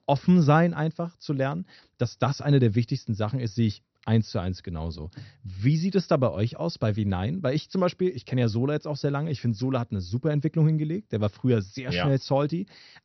offen sein einfach zu lernen, dass das eine der wichtigsten Sachen ist, sich. Eins zu eins genauso. Wie sieht es da bei euch aus? Bei V9? Weil ich zum Beispiel. Ich kenne ja Sola jetzt auch sehr lange. Ich finde, Sola hat eine super Entwicklung hingelegt. Der war früher sehr ja. schnell salty.